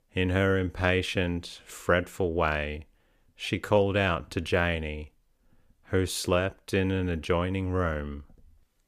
In her impatient, fretful way, she called out to Janie, who slept in an adjoining room.